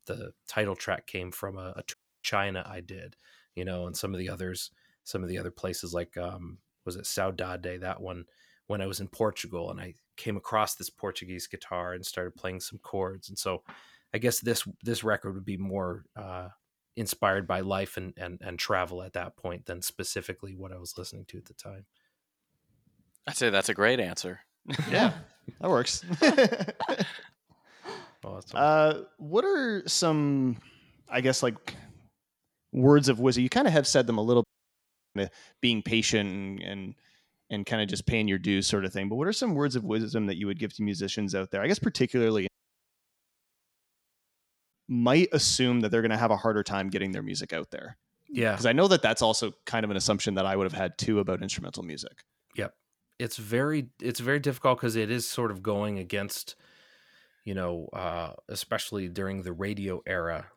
the title track came from a, a tour China I did. You know, and some of the others, some of the other places, like um, was it Saudade? That one when I was in Portugal and I came across this Portuguese guitar and started playing some chords. And so, I guess this this record would be more uh, inspired by life and, and and travel at that point than specifically what I was listening to at the time. I'd say that's a great answer. Yeah, yeah that works. Awesome. Uh, what are some, I guess, like, words of wisdom? You kind of have said them a little kind of being patient and and kind of just paying your dues, sort of thing. But what are some words of wisdom that you would give to musicians out there? I guess particularly instrumental might assume that they're going to have a harder time getting their music out there. Yeah, because I know that that's also kind of an assumption that I would have had too about instrumental music. Yep, yeah. it's very it's very difficult because it is sort of going against. You know, uh, especially during the radio era,